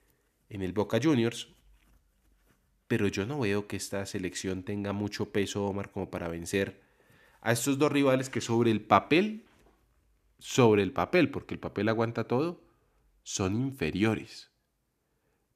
en el Boca Juniors pero yo no veo que esta selección tenga mucho peso Omar como para vencer a estos dos rivales que sobre el papel sobre el papel porque el papel aguanta todo son inferiores